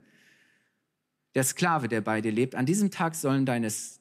der Sklave, der bei dir lebt. An diesem Tag sollen deine,